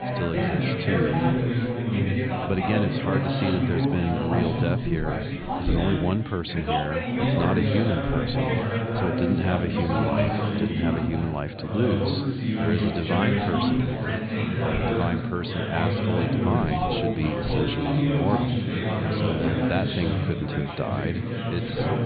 still exists too. But again, it's hard to see that there's been a real death here. Because there's only one person here. It's not a human person. So it didn't have a human life, didn't have a human life to lose. There is a divine person here, but a divine person as fully divine should be essentially immortal. And so then that thing couldn't have died. Its